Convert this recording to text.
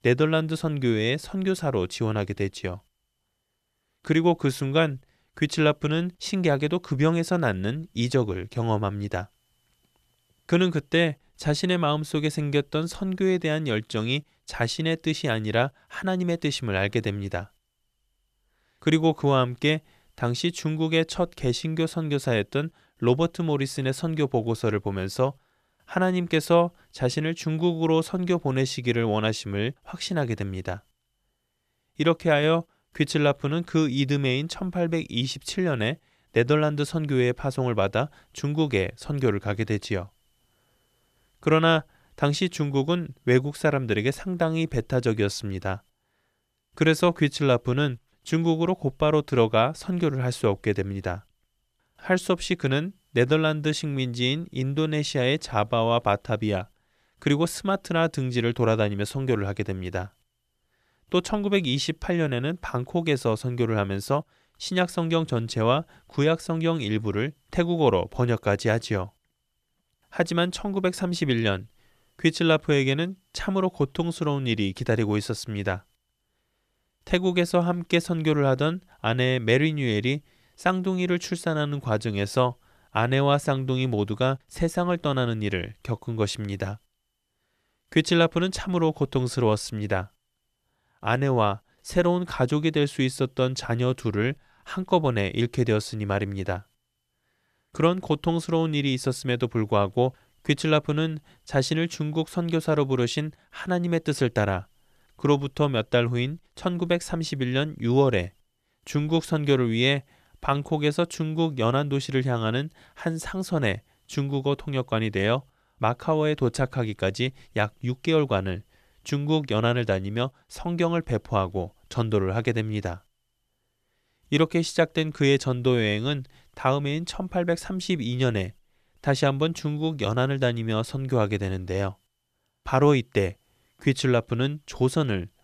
네덜란드 선교회의 선교사로 지원하게 되지요. 그리고 그 순간 귀칠라프는 신기하게도 급그 병에서 낳는 이적을 경험합니다. 그는 그때 자신의 마음속에 생겼던 선교에 대한 열정이 자신의 뜻이 아니라 하나님의 뜻임을 알게 됩니다. 그리고 그와 함께 당시 중국의 첫 개신교 선교사였던 로버트 모리슨의 선교 보고서를 보면서 하나님께서 자신을 중국으로 선교 보내시기를 원하심을 확신하게 됩니다. 이렇게 하여 귀칠라프는 그 이듬해인 1827년에 네덜란드 선교회의 파송을 받아 중국에 선교를 가게 되지요. 그러나 당시 중국은 외국 사람들에게 상당히 배타적이었습니다. 그래서 귀칠라프는 중국으로 곧바로 들어가 선교를 할수 없게 됩니다. 할수 없이 그는 네덜란드 식민지인 인도네시아의 자바와 바타비아 그리고 스마트나 등지를 돌아다니며 선교를 하게 됩니다. 또 1928년에는 방콕에서 선교를 하면서 신약 성경 전체와 구약 성경 일부를 태국어로 번역까지 하지요. 하지만 1931년 퀴츨라프에게는 참으로 고통스러운 일이 기다리고 있었습니다. 태국에서 함께 선교를 하던 아내 메리뉴엘이 쌍둥이를 출산하는 과정에서 아내와 쌍둥이 모두가 세상을 떠나는 일을 겪은 것입니다. 퀴츨라프는 참으로 고통스러웠습니다. 아내와 새로운 가족이 될수 있었던 자녀 둘을 한꺼번에 잃게 되었으니 말입니다. 그런 고통스러운 일이 있었음에도 불구하고 귀칠라프는 자신을 중국 선교사로 부르신 하나님의 뜻을 따라 그로부터 몇달 후인 1931년 6월에 중국 선교를 위해 방콕에서 중국 연안 도시를 향하는 한 상선의 중국어 통역관이 되어 마카오에 도착하기까지 약 6개월간을 중국 연안을 다니며 성경을 배포하고 전도를 하게 됩니다. 이렇게 시작된 그의 전도여행은 다음 해인 1832년에 다시 한번 중국 연안을 다니며 선교하게 되는데요. 바로 이때 귀출라프는 조선을